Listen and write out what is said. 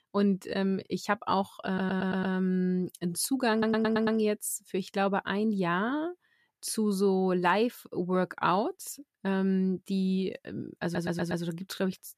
Und ähm, ich habe auch ähm, einen Zugang jetzt für ich glaube ein Jahr zu so Live-Workouts, ähm, die also da gibt es glaube ich